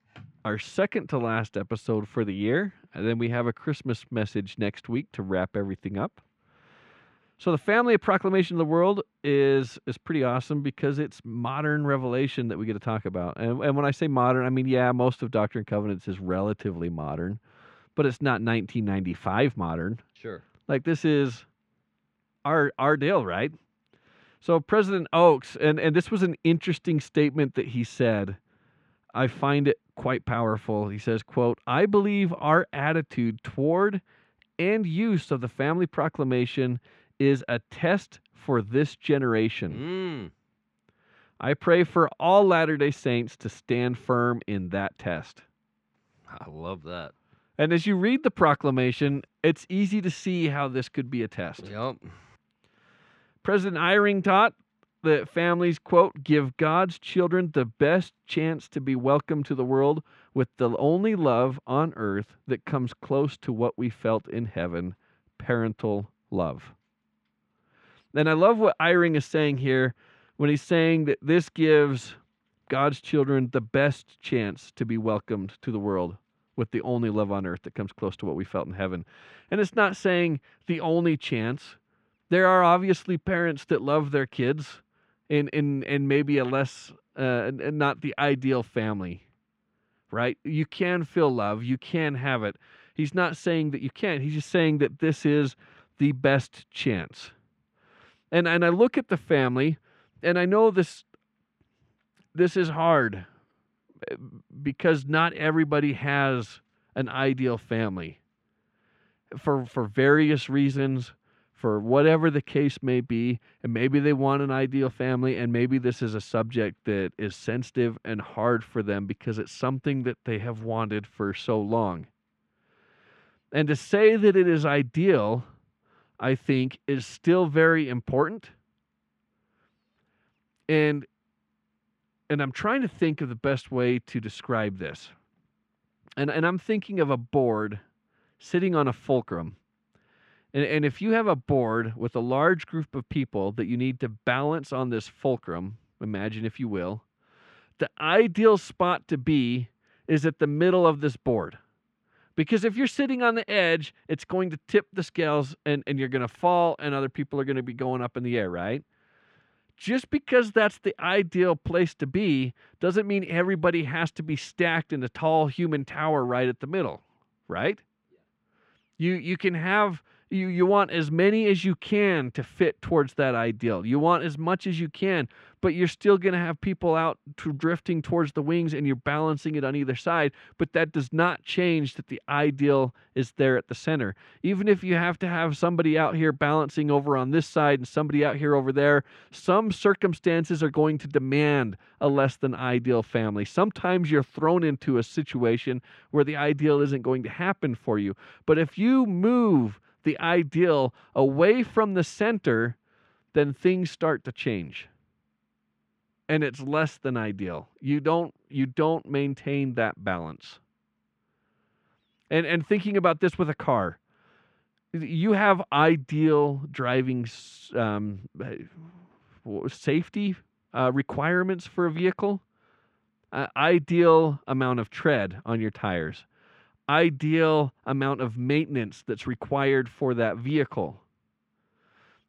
our second to last episode for the year. And then we have a Christmas message next week to wrap everything up. So, the family a proclamation to the world is is pretty awesome because it's modern revelation that we get to talk about. And, and when I say modern, I mean, yeah, most of Doctrine and Covenants is relatively modern, but it's not 1995 modern. Sure. Like, this is our, our deal, right? So President Oaks, and, and this was an interesting statement that he said, I find it quite powerful. He says, quote, I believe our attitude toward and use of the family proclamation is a test for this generation. Mm. I pray for all Latter-day Saints to stand firm in that test. I love that. And as you read the proclamation, it's easy to see how this could be a test. Yep. President Eyring taught that families, quote, give God's children the best chance to be welcomed to the world with the only love on earth that comes close to what we felt in heaven parental love. And I love what Eyring is saying here when he's saying that this gives God's children the best chance to be welcomed to the world with the only love on earth that comes close to what we felt in heaven. And it's not saying the only chance. There are obviously parents that love their kids in and, and, and maybe a less uh, and, and not the ideal family, right? You can feel love, you can have it. He's not saying that you can't, he's just saying that this is the best chance. And and I look at the family, and I know this this is hard because not everybody has an ideal family for for various reasons for whatever the case may be and maybe they want an ideal family and maybe this is a subject that is sensitive and hard for them because it's something that they have wanted for so long and to say that it is ideal i think is still very important and and i'm trying to think of the best way to describe this and and i'm thinking of a board sitting on a fulcrum and if you have a board with a large group of people that you need to balance on this fulcrum, imagine if you will, the ideal spot to be is at the middle of this board, because if you're sitting on the edge, it's going to tip the scales, and, and you're going to fall, and other people are going to be going up in the air, right? Just because that's the ideal place to be doesn't mean everybody has to be stacked in a tall human tower right at the middle, right? You you can have you, you want as many as you can to fit towards that ideal you want as much as you can but you're still going to have people out to drifting towards the wings and you're balancing it on either side but that does not change that the ideal is there at the center even if you have to have somebody out here balancing over on this side and somebody out here over there some circumstances are going to demand a less than ideal family sometimes you're thrown into a situation where the ideal isn't going to happen for you but if you move the ideal away from the center, then things start to change and it's less than ideal. you don't you don't maintain that balance. And, and thinking about this with a car, you have ideal driving um, safety uh, requirements for a vehicle, uh, ideal amount of tread on your tires ideal amount of maintenance that's required for that vehicle